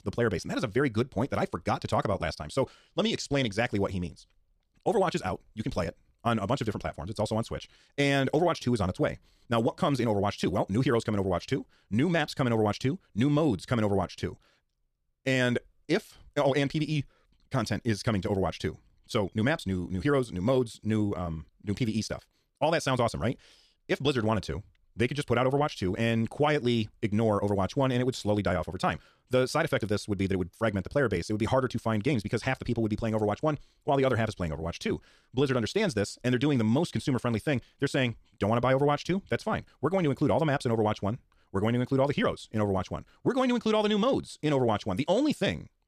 the player base. And that is a very good point that I forgot to talk about last time. So, let me explain exactly what he means. Overwatch is out. You can play it on a bunch of different platforms. It's also on Switch. And Overwatch 2 is on its way. Now, what comes in Overwatch 2? Well, new heroes come in Overwatch 2. New maps come in Overwatch 2. New modes come in Overwatch 2. And if. Oh, and PvE content is coming to Overwatch 2. So new maps, new new heroes, new modes, new um, new PVE stuff. All that sounds awesome, right? If Blizzard wanted to, they could just put out Overwatch Two and quietly ignore Overwatch One, and it would slowly die off over time. The side effect of this would be that it would fragment the player base. It would be harder to find games because half the people would be playing Overwatch One, while the other half is playing Overwatch Two. Blizzard understands this and they're doing the most consumer friendly thing. They're saying, don't want to buy Overwatch 2? That's fine. We're going to include all the maps in Overwatch 1. We're going to include all the heroes in Overwatch 1. We're going to include all the new modes in Overwatch 1. The only thing